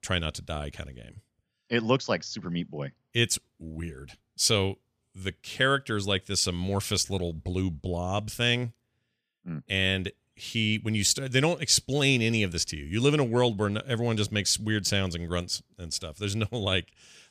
try not to die kind of game. It looks like Super Meat Boy. It's weird. So the character's like this amorphous little blue blob thing mm. and he when you start they don't explain any of this to you. You live in a world where no, everyone just makes weird sounds and grunts and stuff. There's no like